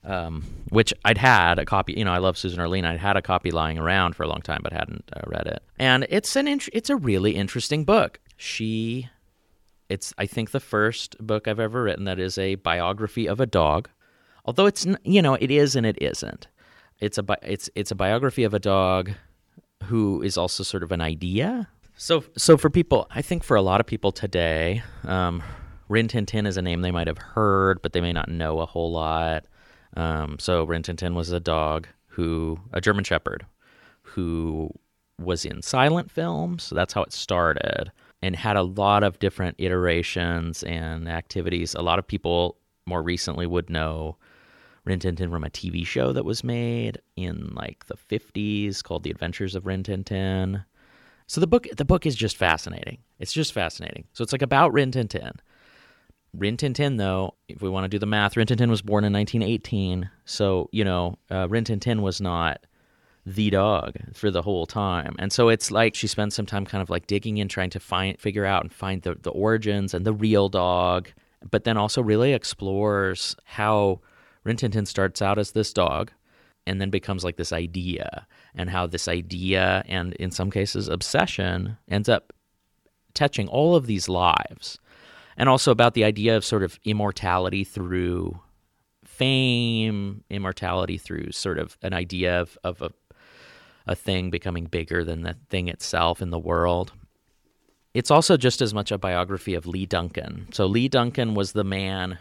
um, which I'd had a copy. You know, I love Susan Orlean. I would had a copy lying around for a long time, but hadn't uh, read it. And it's an int- it's a really interesting book. She, it's. I think the first book I've ever written that is a biography of a dog, although it's you know it is and it isn't. It's a it's it's a biography of a dog, who is also sort of an idea. So so for people, I think for a lot of people today, um, Rin Tin, Tin is a name they might have heard, but they may not know a whole lot. Um, so Rin Tin Tin was a dog, who a German Shepherd, who was in silent films. So that's how it started. And had a lot of different iterations and activities. A lot of people, more recently, would know Rin Tin, Tin from a TV show that was made in like the '50s called "The Adventures of Rin Tin, Tin So the book, the book is just fascinating. It's just fascinating. So it's like about Rin Tin Tin. Rin Tin, Tin though, if we want to do the math, Rin Tin, Tin was born in 1918. So you know, uh, Rin Tin Tin was not. The dog for the whole time. And so it's like she spends some time kind of like digging in, trying to find, figure out, and find the, the origins and the real dog, but then also really explores how Rintintin starts out as this dog and then becomes like this idea, and how this idea and in some cases obsession ends up touching all of these lives. And also about the idea of sort of immortality through fame, immortality through sort of an idea of, of a a thing becoming bigger than the thing itself in the world. It's also just as much a biography of Lee Duncan. So Lee Duncan was the man